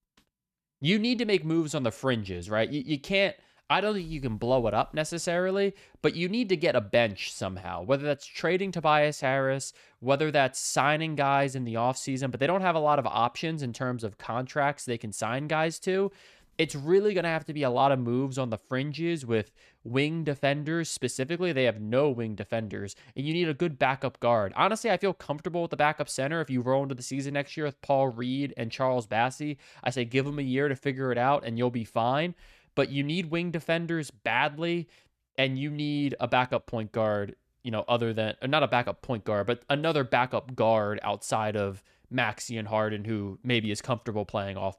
You need to make moves on the fringes, right? You, you can't, I don't think you can blow it up necessarily, but you need to get a bench somehow, whether that's trading Tobias Harris, whether that's signing guys in the offseason, but they don't have a lot of options in terms of contracts they can sign guys to. It's really going to have to be a lot of moves on the fringes with wing defenders specifically. They have no wing defenders, and you need a good backup guard. Honestly, I feel comfortable with the backup center. If you roll into the season next year with Paul Reed and Charles Bassey, I say give them a year to figure it out and you'll be fine. But you need wing defenders badly, and you need a backup point guard, you know, other than not a backup point guard, but another backup guard outside of. Maxian and Harden, who maybe is comfortable playing off